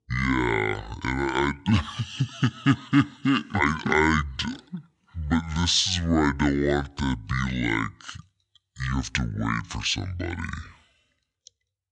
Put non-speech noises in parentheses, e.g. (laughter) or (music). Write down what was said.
yeah and I, I, (laughs) I, I but this is where i don't want it to be like you have to wait for somebody